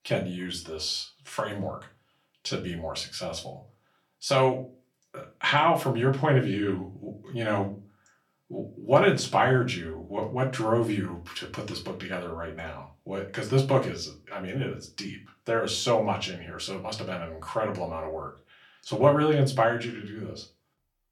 can use this framework to be more successful so how from your point of view you know what inspired you what what drove you to put this book together right now what cuz this book is i mean it is deep there is so much in here so it must have been an incredible amount of work so what really inspired you to do this